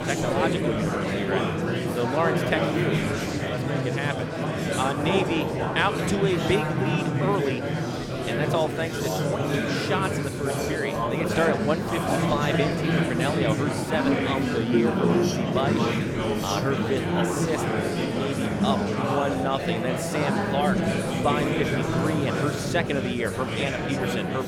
technological university rather. So Lawrence Tech U, let's make it happen. Uh, Navy out to a big lead early. And that's all thanks to 22 shots in the first period. And they get started at 155 in. Tina Cornelio, her seventh of the year from Lindsey uh Her fifth assist. Navy up 1-0. And then Sam Clark, 553 and Her second of the year from Anna Peterson. Her